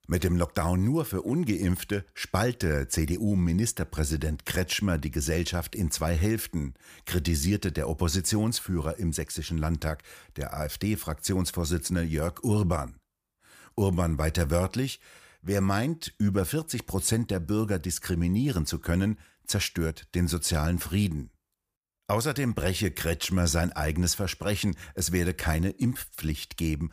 Mit dem Lockdown nur für Ungeimpfte spalte CDU-Ministerpräsident Kretschmer die Gesellschaft in zwei Hälften, kritisierte der Oppositionsführer im Sächsischen Landtag, der AfD-Fraktionsvorsitzende Jörg Urban. Urban weiter wörtlich, Wer meint, über 40 Prozent der Bürger diskriminieren zu können, zerstört den sozialen Frieden. Außerdem breche Kretschmer sein eigenes Versprechen, es werde keine Impfpflicht geben,